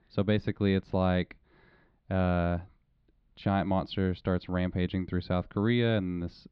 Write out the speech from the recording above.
So basically, it's like a giant monster starts rampaging through South Korea, and this